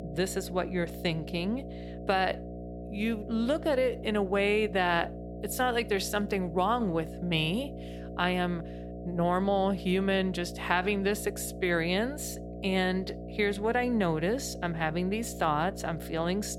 this is what you're thinking. But you look at it in a way that it's not like there's something wrong with me. I am normal human, just having this experience and here's what i notice i'm having these thoughts i'm feeling